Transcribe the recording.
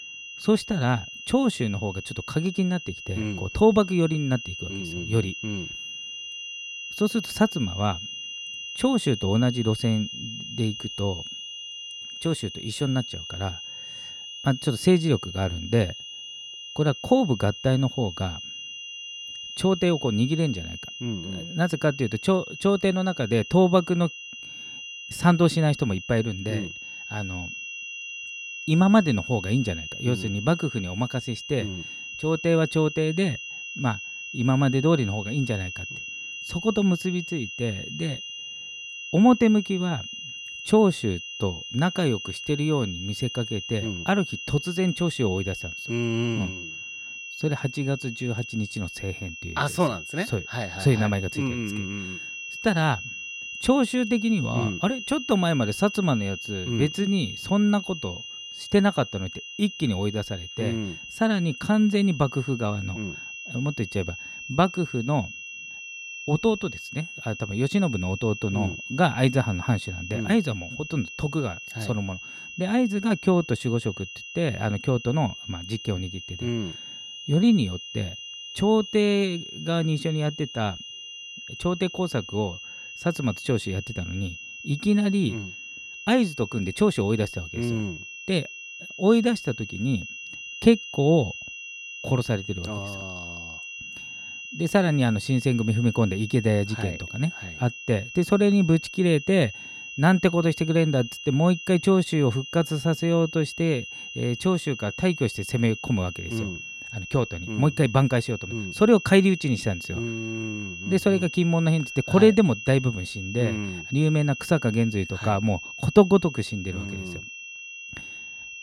、そうしたら長州の方がちょっと過激になってきて、うん、こう倒幕寄りになっていくわけですよ、うんうん、より、うん、そうすると薩摩は長州と同じ路線で行くと長州と一緒になっちゃうから、まあ、ちょっと政治力があるんでこれは公部合体の方が朝廷をこう握れるんじゃないか、うんうん、なぜかっていうと朝,朝廷の中で倒幕の賛同しない人もい,っぱいいい人もっぱるんで、うん、あの今までの方がいいんじゃないか、うん、要するに幕府にお任せして、うん、朝廷は朝廷で、まあ、今まで通りの方がいいんじゃないかって、うん、そこと結びついてで表向きは長州と仲良くしてるように見せかけて、うん、ある日突然長州を追い出したんですよ。うん、それ8月18日の政変というそういう名前がついてるんですけど。うんうんうん、そしたら長州的には、うん、あれ、ちょっと前まで薩摩のやつ、別にそんなことしてなかったのにって、一気に追い出されて、うん、さらに完全に幕府側の、うん、もっと言っちゃえば、幕府の弟ですね、あ多分慶喜の弟のが会津藩の藩主なんで、会、うん、津はもうほとんど徳川そのもの。はい、で、会津が京都守護職って言って、あの京都のまあ実権を握ってて、うん、よりによって朝廷側に一緒にやってた朝廷工作を、薩摩と長州やってたのにいきなり合図と組んで長州を追い出したわけですよ。うん、で追い出した時に結構殺されてるわけですよ。でさらにあの新選組踏み込んで池田屋事件とかね、はい、あってでそれにぶち切れて「なんてことしてくれんだ」っってもう一回長州を復活させようとして、えー、長州から退去して攻め込むわけですよ。うんあの京都に、うん、もう一回挽回しようと思って、うん、それを返り討ちにしたんですよでそれが「金門の辺って,って、うん、これでも大部分死んで、はい、有名な草加元祖とか、はい、もうことごとく死んでるわけですよ、うん